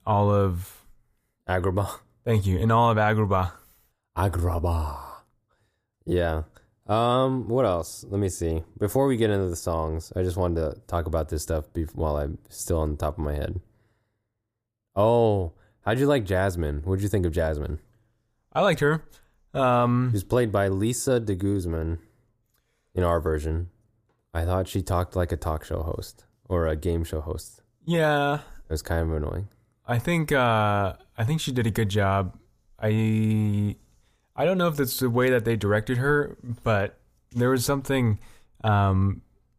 all of. Agrabah. Thank you. In all of Agrabah. Agrabah. Yeah. Um, What else? Let me see. Before we get into the songs, I just wanted to talk about this stuff while I'm still on the top of my head. Oh, how'd you like Jasmine? What'd you think of Jasmine? I liked her. Um, She's played by Lisa De Guzman in our version. I thought she talked like a talk show host or a game show host. Yeah, it was kind of annoying. I think uh, I think she did a good job. I I don't know if that's the way that they directed her, but there was something. Um,